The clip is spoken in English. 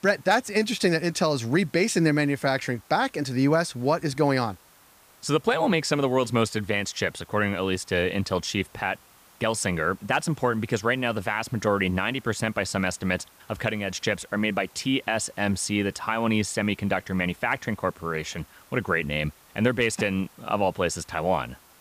Brett, that's interesting that Intel is rebasing their manufacturing back into the US. What is going on? So, the plant will make some of the world's most advanced chips, according at least to Intel chief Pat. Gelsinger. That's important because right now, the vast majority, 90% by some estimates, of cutting edge chips are made by TSMC, the Taiwanese Semiconductor Manufacturing Corporation. What a great name. And they're based in, of all places, Taiwan.